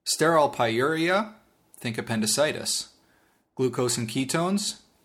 Sterile pyuria, think appendicitis. Glucose and ketones,